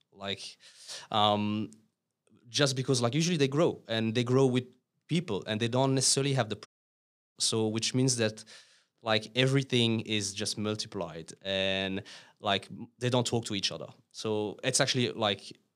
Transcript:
like um, just because like usually they grow and they grow with people and they don't necessarily have the processes so which means that like everything is just multiplied and like they don't talk to each other so it's actually like